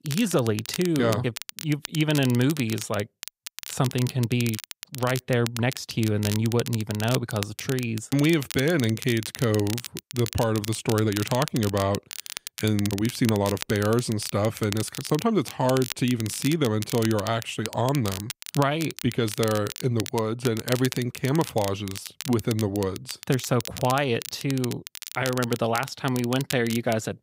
Easily, too. Yeah. Like if you Even in movies, like, something can be right there next to you and then you wouldn't even know because of trees. We have been in Cades Cove, the part of the story that you're talking about, and we've seen a lot of bears and stuff. And it's sometimes it's hard to even see them until you're actually on them right because they're in the woods and everything camouflages within the woods they're so quiet too i remember the last time we went there you guys had